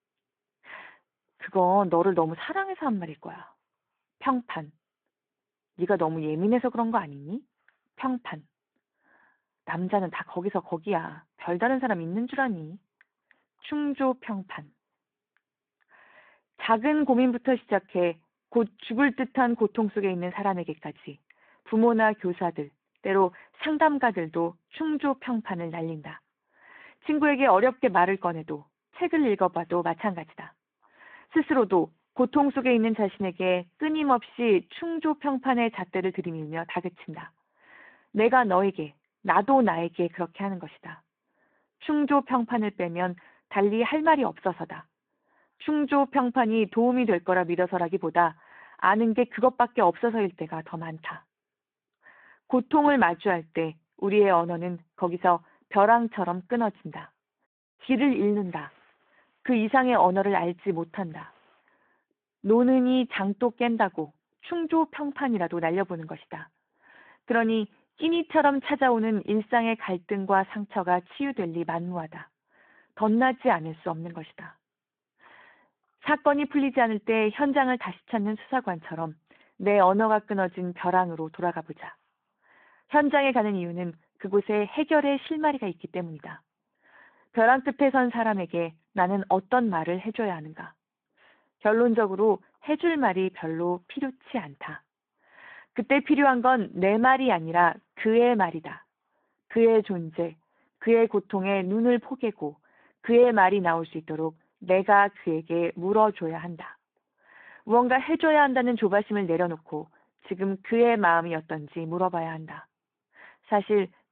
그건 너를 너무 사랑해서 한 말일 거야. 평판. 네가 너무 예민해서 그런 거 아니니? 평판. 남자는 다 거기서 거기야. 별다른 사람 있는 줄 아니? 충조 평판. 작은 고민부터 시작해 곧 죽을 듯한 고통 속에 있는 사람에게까지 부모나 교사들, 때로 상담가들도 충조 평판을 날린다. 친구에게 어렵게 말을 꺼내도 책을 읽어봐도 마찬가지다. 스스로도 고통 속에 있는 자신에게 끊임없이 충조평판의 잣대를 들이밀며 다그친다. 내가 너에게, 나도 나에게 그렇게 하는 것이다. 충조평판을 빼면 달리 할 말이 없어서다. 충조평판이 도움이 될 거라 믿어서라기보다 아는 게 그것밖에 없어서일 때가 더 많다. 고통을 마주할 때 우리의 언어는 거기서 벼랑처럼 끊어진다. 길을 잃는다. 그 이상의 언어를 알지 못한다. 노는이 장도 깬다고 충조평판이라도 날려보는 것이다. 그러니 끼니처럼 찾아오는 일상의 갈등과 상처가 치유될리 만무하다. 덧나지 않을 수 없는 것이다. 사건이 풀리지 않을 때 현장을 다시 찾는 수사관처럼 내 언어가 끊어진 벼랑으로 돌아가 보자. 현장에 가는 이유는 그곳에 해결의 실마리가 있기 때문이다. 벼랑 끝에 선 사람에게 나는 어떤 말을 해줘야 하는가? 결론적으로 해줄 말이 별로 필요치 않다. 그때 필요한 건내 말이 아니라 그의 말이다. 그의 존재, 그의 고통에 눈을 포개고 그의 말이 나올 수 있도록 내가 그에게 물어줘야 한다. 무언가 해줘야 한다는 조바심을 내려놓고 지금 그의 마음이 어떤지 물어봐야 한다. 사실